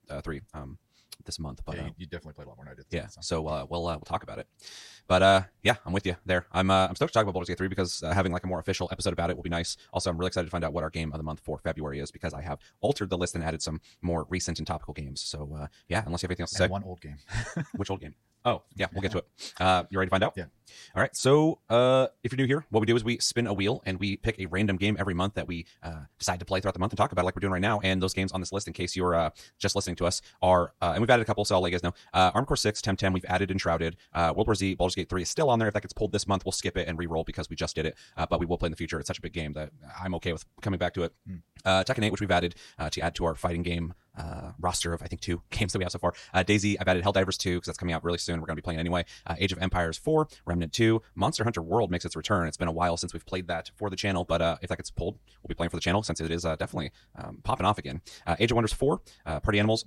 uh, three um, this month. But yeah, you, uh, you definitely played a lot more than I did. This yeah. Month, so so uh, yeah. we'll uh, we'll talk about it. But uh yeah, I'm with you there. I'm uh, I'm stoked to talk about Boulder get 3 because uh, having like a more official episode about it will be nice. Also, I'm really excited to find out what our game of the month for February is because I have altered the list and added some more recent and topical games. So, uh yeah, unless you have anything else to and say. One old game. Which old game? Oh, yeah, we'll get to it. Uh you ready to find out? Yeah. All right. So, uh if you're new here, what we do is we spin a wheel and we pick a random game every month that we uh, decide to play throughout the month and talk about it like we're doing right now. And those games on this list, in case you're uh, just listening to us, are, uh, and we've added a couple, so I'll let you guys know uh, Armored Core 6, Temtem, we've added and shrouded. Uh, World War Z, Baldur's Gate 3 is still on there. If that gets pulled this month, we'll skip it and re roll because we just did it, uh, but we will play in the future. It's such a big game that I'm okay with coming back to it. Mm. Uh, Tekken 8, which we've added uh, to add to our fighting game uh, roster of, I think, two games that we have so far. Uh, Daisy, I've added Helldivers 2 because that's coming out really soon. We're going to be playing it anyway. Uh, Age of Empires 4, Remnant 2, Monster Hunter World makes its return. It's been a while since we've played that for the channel, but uh, if that gets pulled, we'll be playing for the channel since it is uh, definitely um, popping off again. Uh, Age of Wonders 4. Uh, Party Animals,